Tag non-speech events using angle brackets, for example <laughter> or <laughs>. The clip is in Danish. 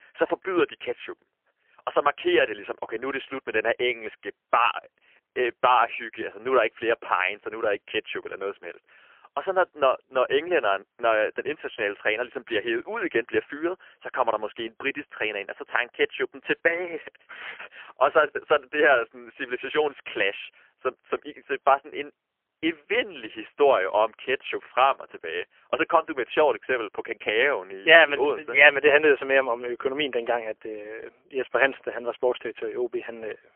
så forbyder de ketchupen. Og så markerer det ligesom, okay, nu er det slut med den her engelske bare øh, bar Altså, nu er der ikke flere peins så nu er der ikke ketchup eller noget som helst. Og så når, når, når, og, når den internationale træner ligesom bliver hævet ud igen, bliver fyret, så kommer der måske en britisk træner ind, og så tager en ketchupen tilbage. <laughs> og så er det her sådan, civilisations-clash, som, som, som så bare sådan en, evindelig historie om ketchup frem og tilbage. Og så kom du med et sjovt eksempel på kakaoen i, ja, i men, Odense. Ja, men det handlede jo mere om, om økonomien dengang at øh, Jesper Hansen, da han var sportsdirektør i OB, han øh,